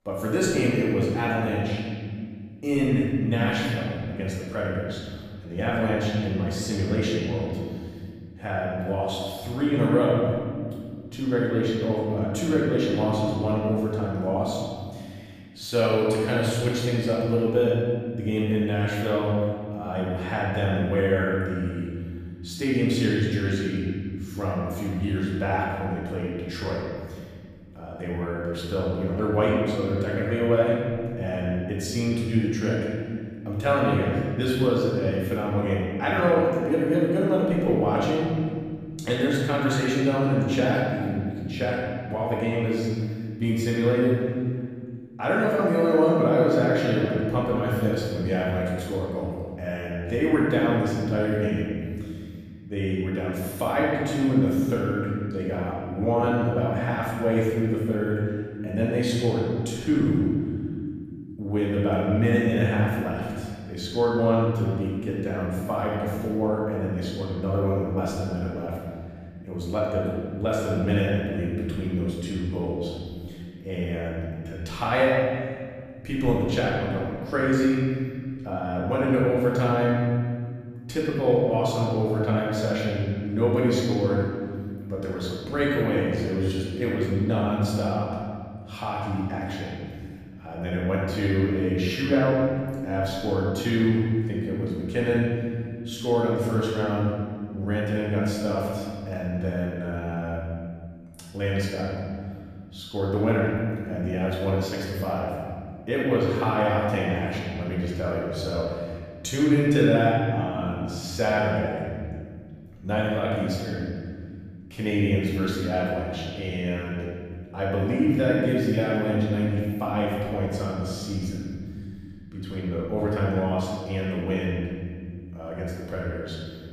But for this game, it was Avalanche in Nashville against the Predators. And the Avalanche in my simulation world had lost three in a row two regulation, uh, two regulation losses, one overtime loss. So to kind of switch things up a little bit, the game in Nashville, uh, I had them wear the Stadium Series jersey from a few years back when they played Detroit. Uh, they were they're still you know they're white, so they're technically away, and it seemed to do the trick. I'm telling you guys, this was a phenomenal game. I don't know we had we have a good amount of people watching, and there's a conversation going in the chat. You can you can chat while the game is being simulated. I don't know if I'm the only one, but I was actually like pumping my fist when the Avalanche would score a goal. And they were down this entire game. They were down five to two in the third. They got one about halfway through the third. And then they scored two with about a minute and a half left. They scored one to be, get down five to four. And then they scored another one with less than a minute left. It was le- there was less than a minute, I believe, between those two goals. And to tie it, people in the chat were going crazy. Uh, went into overtime, typical awesome overtime session. Nobody scored, but there were some breakaways. It was just it was nonstop hockey action, and then it went to a shootout. Av scored two. I think it was McKinnon scored on the first round. Rantanen got stuffed, and then uh, Landeskog. Scored the winner and the Avs won it six to five. It was high octane action, let me just tell you. So, tune into that on Saturday, nine o'clock Eastern, Canadians versus the Avalanche. And I believe that gives the Avalanche 95 points on the season between the overtime loss and the win uh, against the Predators.